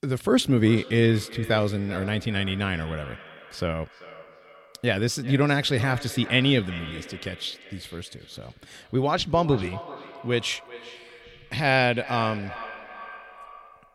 The first movie is 2000 or 1999 or whatever. So, yeah, this is you don't actually have to see any of the movies to catch these first two. So, we watched Bumblebee, which had, um,